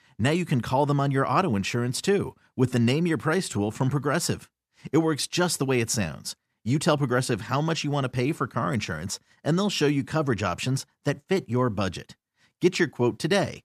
Now you can call them on your auto insurance too with the Name Your Price tool from Progressive. It works just the way it sounds. You tell Progressive how much you want to pay for car insurance, and they'll show you coverage options that fit your budget. Get your quote today